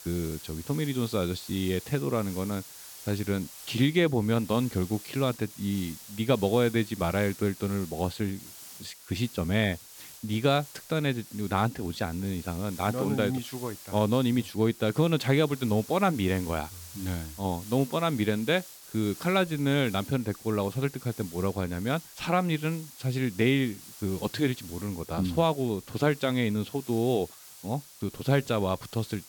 저기 토미리존스 아저씨의 태도라는 거는 사실은 길게 보면 넌 결국 킬러한테 이 네가 먹어야 되지 말아야 될 1도 돈을 먹었을 그 시점에 네가 특단의 나한테 오지 않는 이상은 넌 이미 죽어 있다. 어, 넌 이미 어. 죽어 있다. 그거는 자기가 볼때 너무 뻔한 미래인 거야. 네, 어, 너무 뻔한 미래인데. 그, 칼라진을 남편 을 데리고 오려고 서득할때 뭐라고 하냐면, 사람 일은 사실 내일 그, 어떻게 될지 모르는 거다. 음. 소하고 도살장에 있는 소도, 어? 그 도살자와 붙었을